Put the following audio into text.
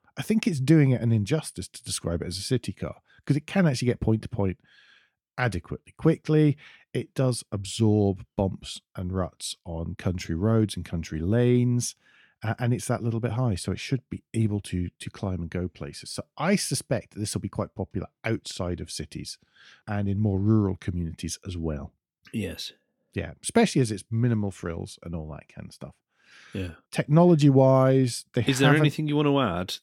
I think it's doing it an injustice to describe it as a city car because it can actually get point to point adequately quickly. It does absorb bumps and ruts on country roads and country lanes. And it's that little bit high, so it should be able to to climb and go places. So I suspect that this will be quite popular outside of cities, and in more rural communities as well. Yes. Yeah, especially as it's minimal frills and all that kind of stuff. Yeah. Technology wise, they is there anything you want to add